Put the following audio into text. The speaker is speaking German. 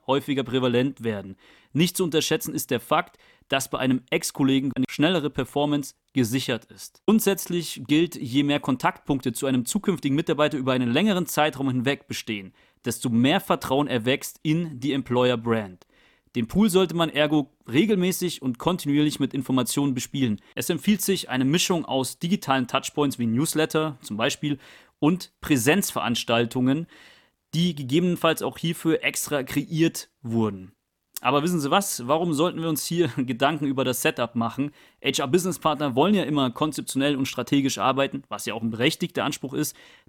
häufiger prävalent werden. Nicht zu unterschätzen ist der Fakt, dass bei einem Ex-Kollegen eine schnellere Performance gesichert ist. Grundsätzlich gilt, je mehr Kontaktpunkte zu einem zukünftigen Mitarbeiter über einen längeren Zeitraum hinweg bestehen, desto mehr Vertrauen erwächst in die Employer-Brand. Den Pool sollte man ergo regelmäßig und kontinuierlich mit Informationen bespielen. Es empfiehlt sich eine Mischung aus digitalen Touchpoints wie Newsletter zum Beispiel und Präsenzveranstaltungen, die gegebenenfalls auch hierfür extra kreiert wurden. Aber wissen Sie was, warum sollten wir uns hier Gedanken über das Setup machen? HR-Businesspartner wollen ja immer konzeptionell und strategisch arbeiten, was ja auch ein berechtigter Anspruch ist.